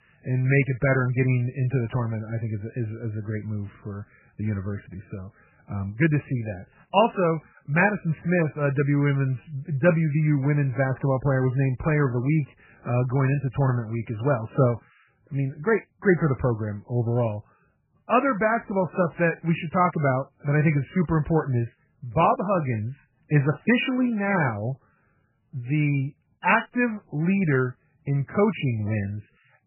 and make it better and getting into the tournament i think is a, is, is a great move for the university so um, good to see that also madison smith uh, w women's wvu women's basketball player was named player of the week uh, going into tournament week as well so i mean great great for the program overall other basketball stuff that we should talk about that i think is super important is bob huggins is officially now the Active leader in coaching wins